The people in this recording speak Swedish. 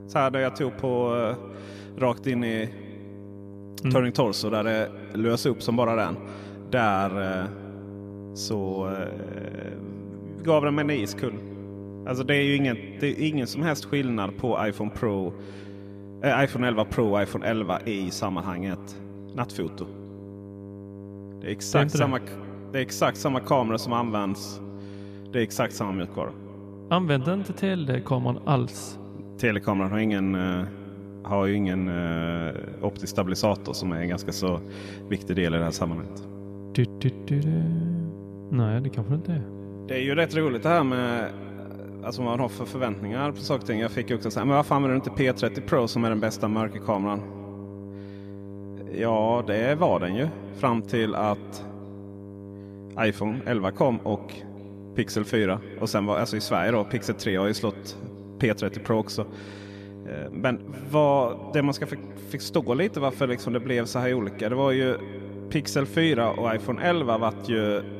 Så här där jag tog på uh, rakt in i Turning Torso. Mm. Där det löser upp som bara den. Där uh, så uh, gav den mig nio sekunder. Alltså det är ju ingen, det är ingen som helst skillnad på iPhone Pro uh, iPhone 11 Pro och iPhone 11 i sammanhanget. Nattfoto. Det är exakt Tänk samma. Du? Det är exakt samma kamera som används. Det är exakt samma mjukvara. Använder inte telekameran alls? Telekameran har ingen, har ingen optisk stabilisator som är en ganska så viktig del i det här sammanhanget. Du, du, du, du. Nej det kanske det inte är. Det är ju rätt roligt det här med alltså vad man har för förväntningar på saker ting. Jag fick ju också säga men varför använder du inte P30 Pro som är den bästa mörkerkameran? Ja det var den ju. Fram till att iPhone 11 kom och Pixel 4. Och sen var, alltså I Sverige och Pixel 3 har ju slott P30 Pro också. Men vad, det man ska förstå lite varför liksom det blev så här olika. Det var ju... Pixel 4 och iPhone 11 var ju